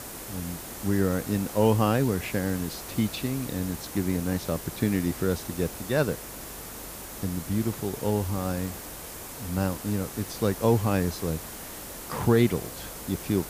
And we are in Ojai where Sharon is teaching, and it's giving you a nice opportunity for us to get together in the beautiful Ojai Mountain. You know, it's like Ojai is like cradled. You feel